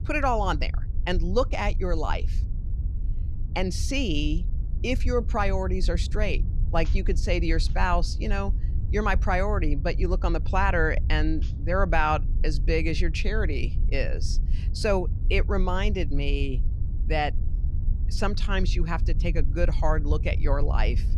put it all on there and look at your life and see if your priorities are straight. Like you could say to your spouse, you know, you're my priority, but you look on the platter and they're about as big as your charity is. So it reminded me that sometimes you have to take a good, hard look at your life